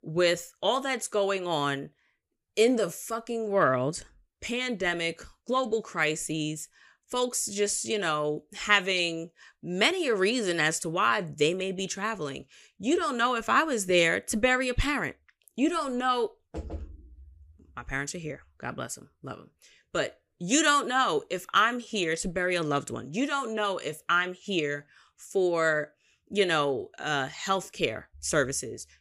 with all that's going on in the fucking world, pandemic, global crises, folks just, you know, having many a reason as to why they may be traveling. You don't know if I was there to bury a parent. You don't know. My parents are here. God bless them. Love them but you don't know if i'm here to bury a loved one you don't know if i'm here for you know uh, healthcare services